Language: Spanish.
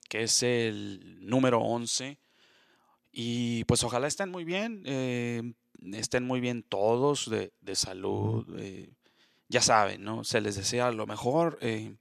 que es el número once. Y pues ojalá estén muy bien, eh, estén muy bien todos de, de salud, eh. ya saben, ¿no? Se les desea lo mejor.